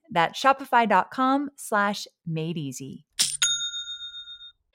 That's shopify.com slash madeeasy.